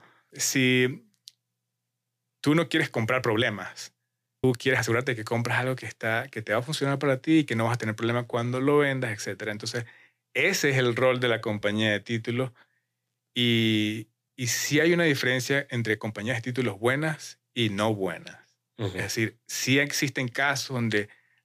Si tú no quieres comprar problemas, tú quieres asegurarte que compras algo que está que te va a funcionar para ti y que no vas a tener problemas cuando lo vendas, etcétera. Entonces, ese es el rol de la compañía de títulos y y si sí hay una diferencia entre compañías de títulos buenas y no buenas. Uh-huh. Es decir, sí existen casos donde